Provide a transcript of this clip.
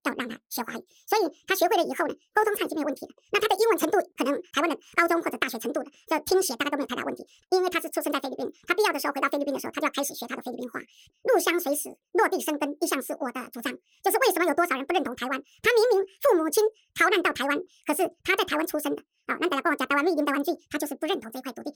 要让他学华语，所以他学会了以后呢，沟通上已经没有问题了。那他的英文程度，可能台湾的高中或者大学程度了，就听写大概都没有太大问题。因为他是出生在菲律宾，他必要的时候回到菲律宾的时候，他就要开始学他的菲律宾话。入乡随俗，落地生根，一向是我的主张。就是为什么有多少人不认同台湾？他明明父母亲逃难到台湾，可是他在台湾出生的。哦，那大家跟我讲台湾、菲律台湾罪，他就是不认同这一块独立